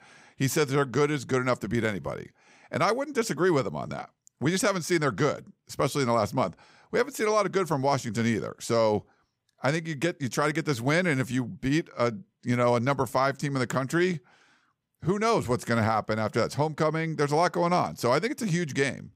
he said their good is good enough to beat anybody and i wouldn't disagree with him on that we just haven't seen their good, especially in the last month. We haven't seen a lot of good from Washington either. So I think you get you try to get this win, and if you beat a you know, a number five team in the country, who knows what's going to happen after that's homecoming. There's a lot going on. So I think it's a huge game.